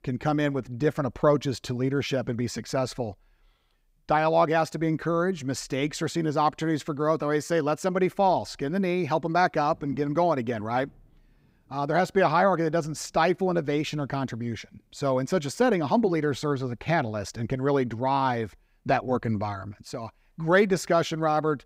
can come in with different approaches to leadership and be successful Dialogue has to be encouraged. Mistakes are seen as opportunities for growth. I always say, let somebody fall, skin the knee, help them back up, and get them going again, right? Uh, there has to be a hierarchy that doesn't stifle innovation or contribution. So, in such a setting, a humble leader serves as a catalyst and can really drive that work environment. So, great discussion, Robert.